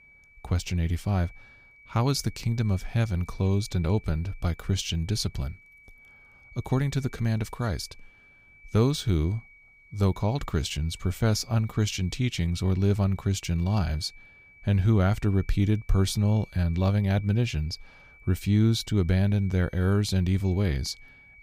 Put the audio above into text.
Question 85. How is the kingdom of heaven closed and opened by Christian discipline? According to the command of Christ, those who, though called Christians, profess unchristian teachings or live unchristian lives, and who, after repeated personal and loving admonitions, Refuse to abandon their errors and evil ways,